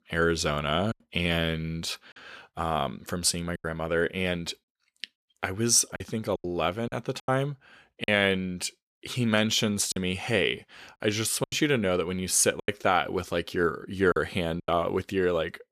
Arizona and um from seeing my grandmother and I was I think 11 at the time and he mentions to me, "Hey, I just want you to know that when you sit like that with like your your hand out, with your like